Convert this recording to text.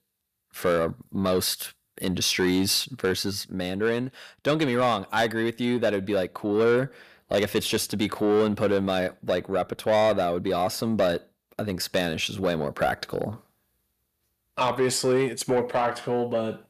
for most industries versus Mandarin. Don't get me wrong, I agree with you that it would be like cooler. Like, if it's just to be cool and put in my like repertoire, that would be awesome. But I think Spanish is way more practical. Obviously, it's more practical, but.